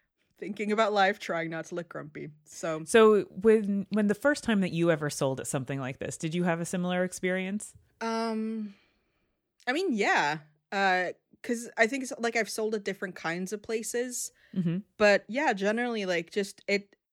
thinking about life trying not to look grumpy so, so when, when the first time that you ever sold at something like this did you have a similar experience Um, i mean yeah because uh, i think it's like i've sold at different kinds of places mm-hmm. but yeah generally like just it